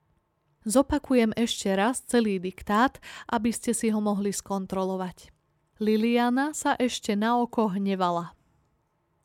Zopakujem ešte raz celý diktát, aby ste si ho mohli skontrolovať. Liliana sa ešte na oko hnevala.